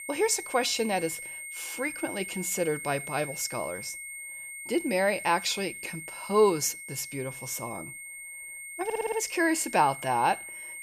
Well, here's a question that is frequently considered by Bible scholars Did Mary actually compose this beautiful song? I was curious about that